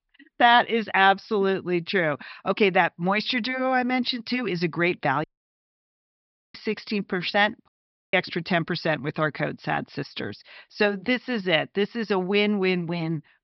that is absolutely true. Okay, that moisture duo I mentioned too is a great value save 16% plus extra 10% with our code sad sisters. So this is it. This is a win-win-win